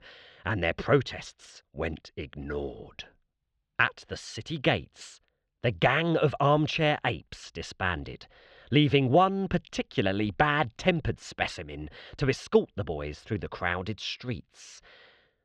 and their protests went ignored. At the city gates, the gang of armchair apes disbanded, leaving one particularly bad tempered specimen to escort the boys through the crowded streets.